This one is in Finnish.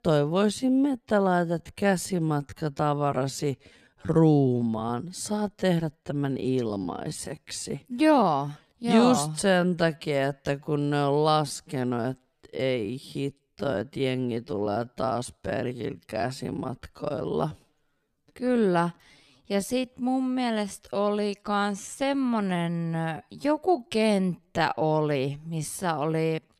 toivoisimme, että laitat käsimatkatavarasi ruumaan. Saa tehdä tämän ilmaiseksi. Joo, Just joo. sen takia, että kun ne on laskenut, että ei hitto, että jengi tulee taas pelkillä käsimatkoilla. Kyllä. Ja sit mun mielestä oli myös semmoinen, joku kenttä oli, missä oli